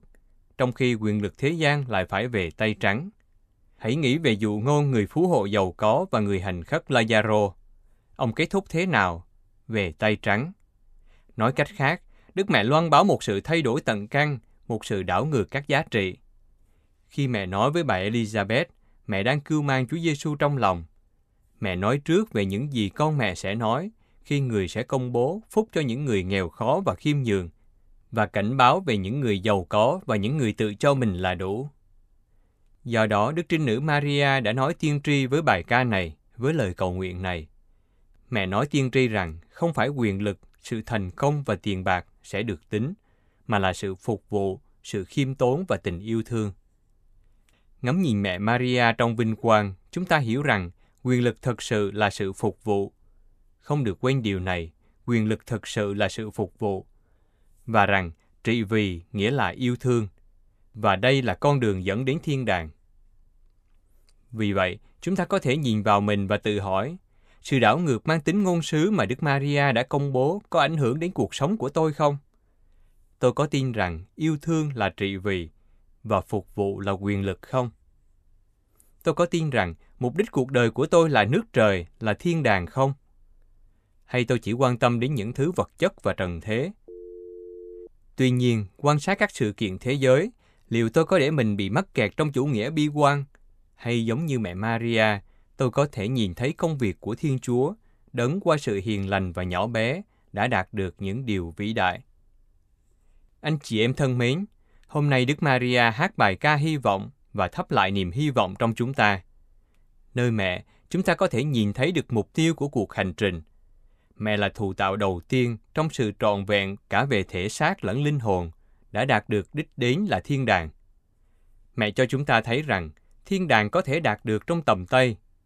trong khi quyền lực thế gian lại phải về tay trắng hãy nghĩ về dụ ngôn người phú hộ giàu có và người hành khất Lazaro. Ông kết thúc thế nào? Về tay trắng. Nói cách khác, Đức Mẹ loan báo một sự thay đổi tận căn, một sự đảo ngược các giá trị. Khi mẹ nói với bà Elizabeth, mẹ đang cưu mang Chúa Giêsu trong lòng. Mẹ nói trước về những gì con mẹ sẽ nói khi người sẽ công bố phúc cho những người nghèo khó và khiêm nhường và cảnh báo về những người giàu có và những người tự cho mình là đủ do đó đức trinh nữ maria đã nói tiên tri với bài ca này với lời cầu nguyện này mẹ nói tiên tri rằng không phải quyền lực sự thành công và tiền bạc sẽ được tính mà là sự phục vụ sự khiêm tốn và tình yêu thương ngắm nhìn mẹ maria trong vinh quang chúng ta hiểu rằng quyền lực thật sự là sự phục vụ không được quên điều này quyền lực thật sự là sự phục vụ và rằng trị vì nghĩa là yêu thương và đây là con đường dẫn đến thiên đàng vì vậy chúng ta có thể nhìn vào mình và tự hỏi sự đảo ngược mang tính ngôn sứ mà đức maria đã công bố có ảnh hưởng đến cuộc sống của tôi không tôi có tin rằng yêu thương là trị vì và phục vụ là quyền lực không tôi có tin rằng mục đích cuộc đời của tôi là nước trời là thiên đàng không hay tôi chỉ quan tâm đến những thứ vật chất và trần thế tuy nhiên quan sát các sự kiện thế giới liệu tôi có để mình bị mắc kẹt trong chủ nghĩa bi quan hay giống như mẹ maria tôi có thể nhìn thấy công việc của thiên chúa đấng qua sự hiền lành và nhỏ bé đã đạt được những điều vĩ đại anh chị em thân mến hôm nay đức maria hát bài ca hy vọng và thắp lại niềm hy vọng trong chúng ta nơi mẹ chúng ta có thể nhìn thấy được mục tiêu của cuộc hành trình mẹ là thụ tạo đầu tiên trong sự trọn vẹn cả về thể xác lẫn linh hồn đã đạt được đích đến là thiên đàng. Mẹ cho chúng ta thấy rằng thiên đàng có thể đạt được trong tầm tay.